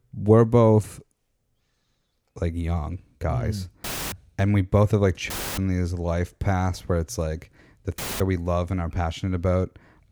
we're both like young guys, and we both have like chosen these life paths where it's like the that we love and are passionate about